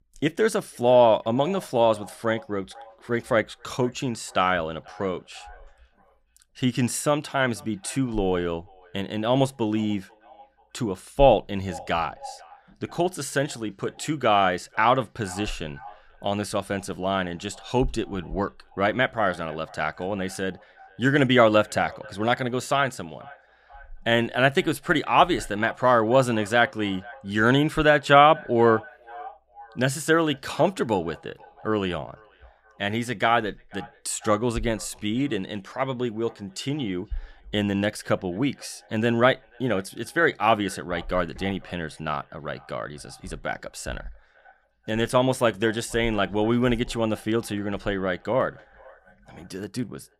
if there's a flaw among the flaws with frank Reich's frank coaching style and approach, he can sometimes be too loyal and, and almost believe to a fault in his guys. The Colts essentially put two guys out of position on this offensive line and just hoped it would work, right? Matt Pryor's not a left tackle, and they said, You're going to be our left tackle because we're not going to go sign someone. And, and I think it was pretty obvious that Matt Pryor wasn't exactly yearning for that job or necessarily comfortable with it early on. And he's a guy that, that struggles against speed and, and probably will continue in the next couple weeks. And then, right, you know, it's, it's very obvious at right guard that Danny Penner's not a right guard. He's a, he's a backup center. And it's almost like they're just saying, like, well, we want to get you on the field, so you're going to play right guard. I mean, that dude was